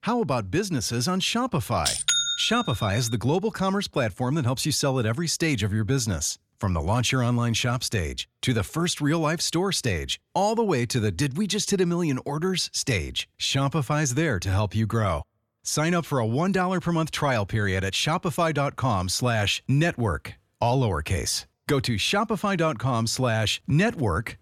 How about businesses on Shopify? Shopify is the global commerce platform that helps you sell at every stage of your business from the launch your online shop stage to the first real-life store stage all the way to the did we just hit a million orders stage shopify's there to help you grow sign up for a $1 per month trial period at shopify.com slash network all lowercase go to shopify.com slash network